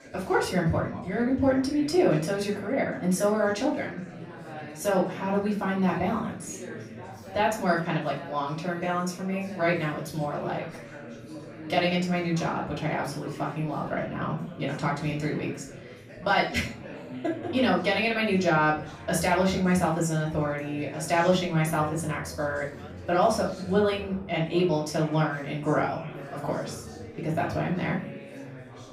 Of course, you're important. You're important to me too. And so is your career. And so are our children. So, how do we find that balance? That's more of kind of like long term balance for me. Right now, it's more like, Getting into my new job, which I absolutely fucking love right now. You know, talk to me in three weeks. But, you know, getting into my new job, establishing myself as an authority, establishing myself as an expert, but also willing and able to learn and grow, of course, because that's why I'm there.